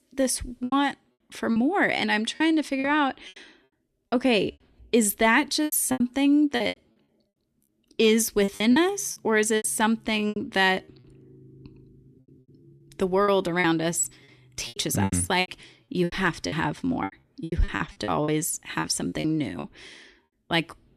this want for more. And I'm trying to figure out okay, is that just something that is within us? Or is it something that the world around us teaches mm-hmm. us? Like, you have to have more. You have to always have something new. Like,